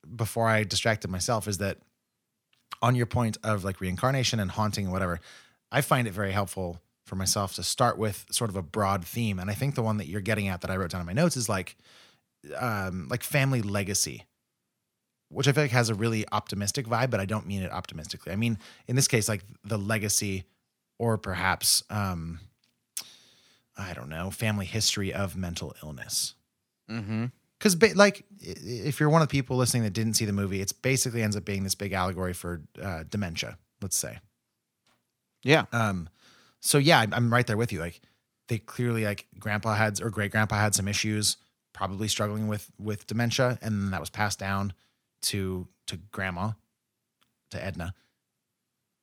before i distracted myself is that on your point of like reincarnation and haunting and whatever i find it very helpful for myself to start with sort of a broad theme and i think the one that you're getting at that i wrote down in my notes is like um Like family legacy, which I feel like has a really optimistic vibe, but I don't mean it optimistically. I mean, in this case, like the legacy or perhaps, um I don't know, family history of mental illness. Because, mm-hmm. ba- like, if you're one of the people listening that didn't see the movie, it basically ends up being this big allegory for uh, dementia, let's say. Yeah. Um So, yeah, I'm right there with you. Like, they clearly, like, grandpa had or great grandpa had some issues probably struggling with with dementia and then that was passed down to to grandma to Edna